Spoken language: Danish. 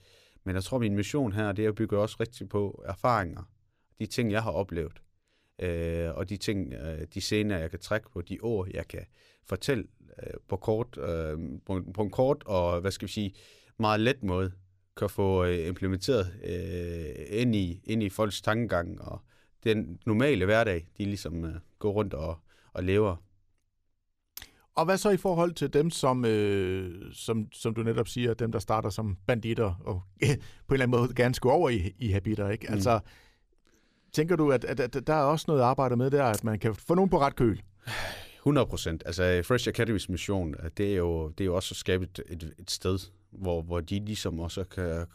Men jeg tror, at min mission her, det er at bygge også rigtig på erfaringer. De ting, jeg har oplevet og de ting, de scener, jeg kan trække, på, de år jeg kan fortælle på kort, på en kort og hvad skal vi sige meget let måde kan få implementeret ind i ind i folks tankegang og den normale hverdag, de ligesom går rundt og og lever. Og hvad så i forhold til dem som som som du netop siger dem der starter som banditter og på en eller anden måde gerne skal over i i habitter ikke? Mm. Altså. Tænker du, at, at, at der er også noget noget arbejde med der, at man kan få nogen på ret køl? 100%. Altså Fresh Academys mission, at det, er jo, det er jo også at skabe et, et sted, hvor hvor de ligesom også kan